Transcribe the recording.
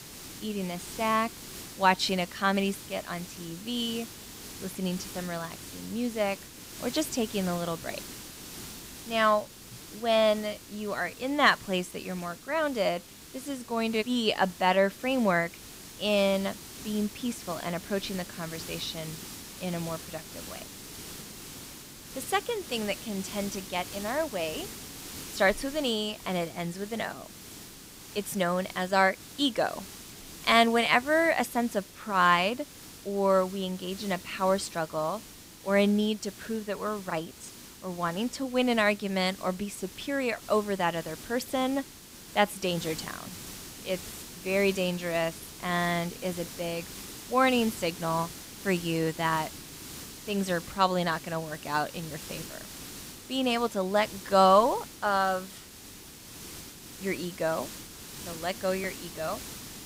Eating a snack, watching a comedy skit on TV, listening to some relaxing music, or just taking a little break. Now, when you are in that place that you're more grounded, this is going to be a better framework in being peaceful and approaching the conversation in a more productive way. The second thing that can tend to get in our way starts with an E and it ends with an O. It's known as our ego. And whenever a sense of pride or we engage in a power struggle or a need to prove that we're right or wanting to win an argument or be superior over that other person, that's Danger Town. It's very dangerous and is a big warning signal for you that things are probably not going to work out in your favor. Being able to let go of your ego, so let go your ego.